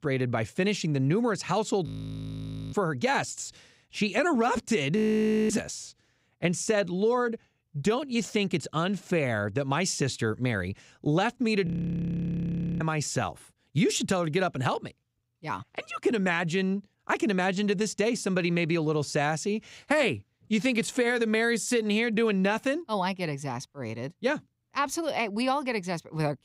by finishing the numerous household for her guests. She interrupted Jesus and said, Lord, don't you think it's unfair that my sister, Mary, left me to by myself? You should tell her to get up and help me. Yeah. And you can imagine, I can imagine to this day, somebody may be a little sassy. Hey, you think it's fair that Mary's sitting here doing nothing? Oh, I get exasperated. Yeah. Absolutely. We all get exasperated with our